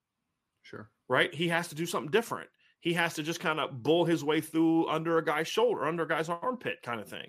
Sure. Right? He has to do something different. He has to just kind of bull his way through under a guy's shoulder, under a guy's armpit kind of